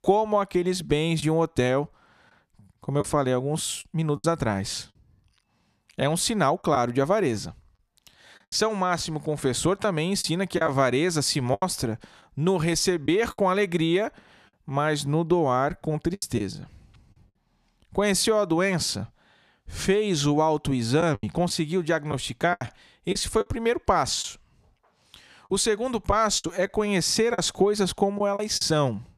como aqueles bens de um hotel, como eu falei alguns minutos atrás. É um sinal claro de avareza. São Máximo Confessor também ensina que a avareza se mostra no receber com alegria, mas no doar com tristeza. Conheceu a doença, fez o autoexame, conseguiu diagnosticar, esse foi o primeiro passo. O segundo passo é conhecer as coisas como elas são.